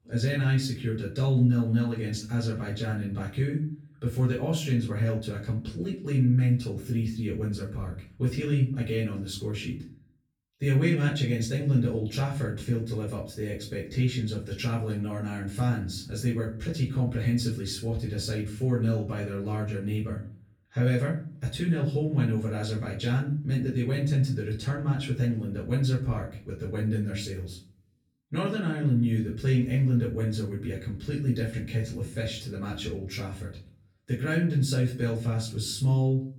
as ni secured a dull nil-nil against azerbaijan in baku. Before the Austrians were held to a completely mental 3-3 at Windsor Park, with Healy again on the scoresheet. The away match against England at Old Trafford failed to live up to the expectations of the travelling Northern Ireland fans, as they were pretty comprehensively swatted aside 4-0 by their larger neighbour. However, a 2-0 home win over Azerbaijan meant that they went into the return match with England at Windsor Park with the wind in their sails. Northern Ireland knew that playing England at Windsor would be a completely different kettle of fish to the match at Old Trafford. The ground in South Belfast was small,